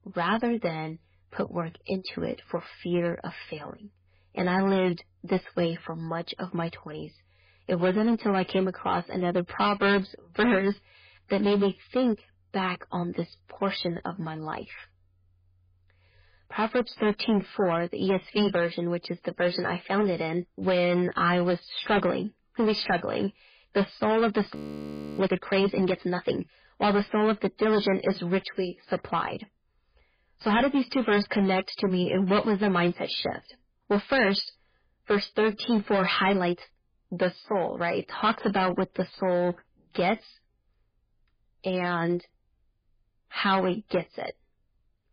rather than put work into it for fear of failing and i lived this way for much of my twenties it wasn't until i came across another proverbs verse that made me think back on this portion of my life proverbs 13:4 the esv version which is the version i found it in when i was struggling really struggling the soul of the sluggard craves and gets nothing, while the soul of the diligent is richly supplied. So, how did these two verses connect to me, and what was the mindset shift? Well, first, verse thirteen four highlights the soul. Right, It talks about what the soul gets and how it gets it.